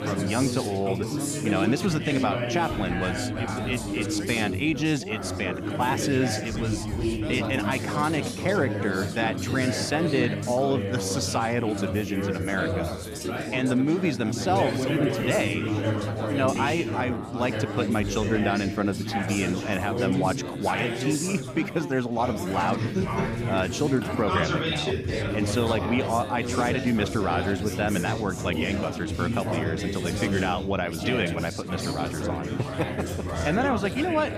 from young to old. You know, and this was the thing about Chaplin was it it, it spanned ages, it spanned classes. It was a, an iconic character that transcended all of the societal divisions in America, and the movies themselves, even today, you know, I I like to put my children down in front of the TV and and have them watch quiet TV because there's a lot of loud uh, children's programming now and so like we all i try to do mr rogers with them and that worked like gangbusters for a couple years until they figured out what i was doing when i put mr rogers on and then i was like you know what